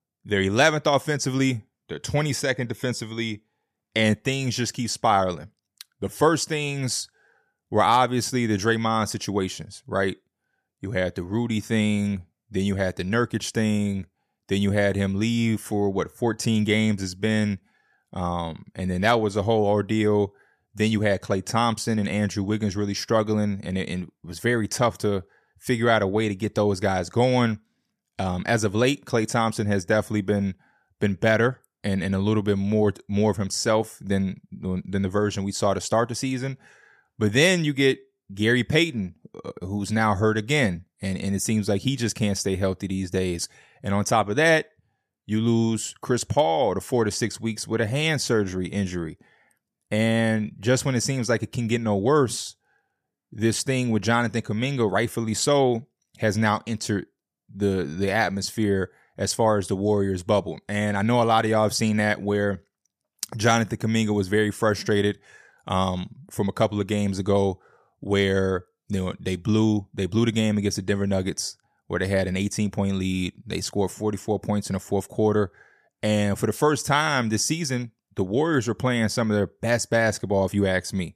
They're 11th offensively, they're 22nd defensively, and things just keep spiraling. The first things were obviously the Draymond situations, right? You had the Rudy thing, then you had the Nurkic thing, then you had him leave for what 14 games has been, um, and then that was a whole ordeal. Then you had Clay Thompson and Andrew Wiggins really struggling, and it, and it was very tough to. Figure out a way to get those guys going. Um, as of late, Klay Thompson has definitely been been better and, and a little bit more more of himself than than the version we saw to start the season. But then you get Gary Payton, uh, who's now hurt again, and and it seems like he just can't stay healthy these days. And on top of that, you lose Chris Paul to four to six weeks with a hand surgery injury. And just when it seems like it can get no worse this thing with Jonathan Kaminga, rightfully so has now entered the the atmosphere as far as the Warriors bubble and i know a lot of y'all have seen that where Jonathan Kaminga was very frustrated um, from a couple of games ago where you know, they blew they blew the game against the Denver Nuggets where they had an 18 point lead they scored 44 points in the fourth quarter and for the first time this season the Warriors are playing some of their best basketball if you ask me